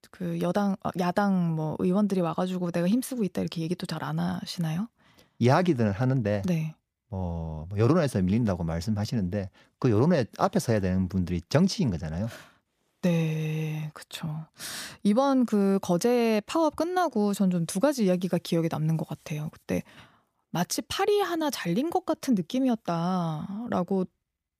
그 여당 야당 뭐 의원들이 와가지고 내가 힘쓰고 있다 이렇게 얘기도 잘안 하시나요? 이야기들은 하는데. 네. 뭐 여론에서 밀린다고 말씀하시는데 그 여론에 앞에 서야 되는 분들이 정치인 거잖아요. 네, 그렇죠. 이번 그 거제 파업 끝나고 전좀두 가지 이야기가 기억에 남는 것 같아요. 그때 마치 팔이 하나 잘린 것 같은 느낌이었다라고